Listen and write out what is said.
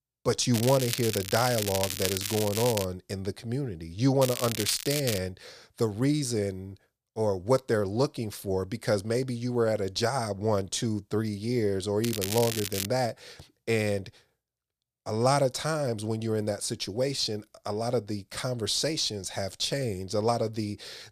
But you want to hear the dialogue that is going on in the community. You want to understand the reason or what they're looking for because maybe you were at a job one, two, three years, or even longer than that. And a lot of times when you're in that situation, a lot of the conversations have changed. A lot of the